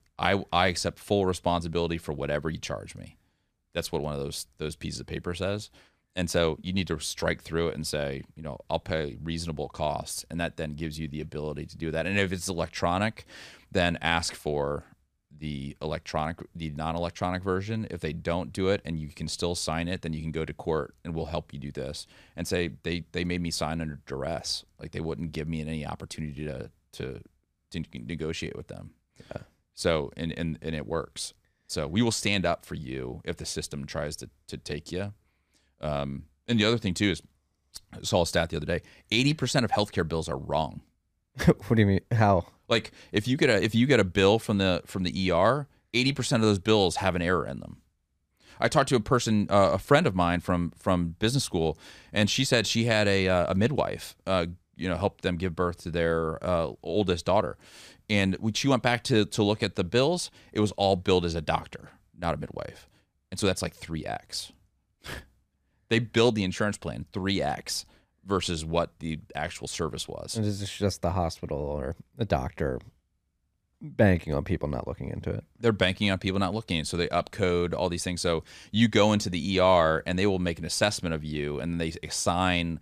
I, I accept full responsibility for whatever you charge me that's what one of those those pieces of paper says and so you need to strike through it and say you know i'll pay reasonable costs and that then gives you the ability to do that and if it's electronic then ask for the electronic the non-electronic version if they don't do it and you can still sign it then you can go to court and we'll help you do this and say they they made me sign under duress like they wouldn't give me any opportunity to to, to negotiate with them yeah so and, and, and it works so we will stand up for you if the system tries to to take you um, and the other thing too is i saw a stat the other day 80% of healthcare bills are wrong what do you mean how like if you get a if you get a bill from the from the er 80% of those bills have an error in them i talked to a person uh, a friend of mine from from business school and she said she had a uh, a midwife uh, you know, help them give birth to their uh, oldest daughter, and when she went back to to look at the bills, it was all billed as a doctor, not a midwife, and so that's like three x. they billed the insurance plan three x versus what the actual service was. And this is this just the hospital or the doctor? Banking on people not looking into it, they're banking on people not looking. So they upcode all these things. So you go into the ER and they will make an assessment of you and they assign